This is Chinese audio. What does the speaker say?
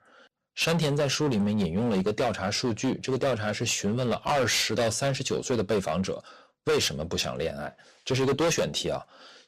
。山田在书里面引用了一个调查数据，这个调查是询问了20到39岁的被访者为什么不想恋爱，这是一个多选题啊